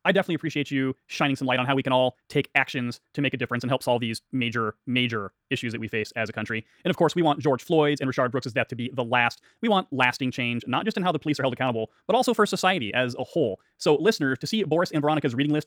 I definitely appreciate you shining some light on how we can all take actions to make a difference and help solve these major, major issues that we face as a country. And of course, we want George Floyd's and Richard Brooks's death to be the last. We want lasting change, not just in how the police are held accountable, but also for society as a whole. So, listeners, to see Boris and Veronica's reading list